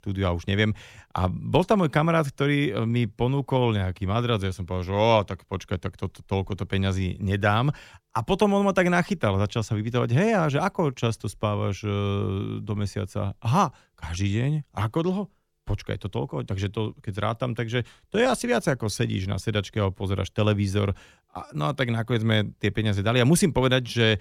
a už neviem. A bol tam môj kamarát, ktorý mi ponúkol nejaký madrac, ja som povedal, že o, tak počkaj, tak toľko to, to, to, to peňazí nedám a potom on ma tak nachytal. Začal sa vypitovať, hej, a že ako často spávaš do mesiaca? Aha, každý deň? Ako dlho? Počkaj, je to toľko. Takže to, keď rátam, takže to je asi viac ako sedíš na sedačke alebo a pozeráš televízor. No a tak nakoniec sme tie peniaze dali. A musím povedať, že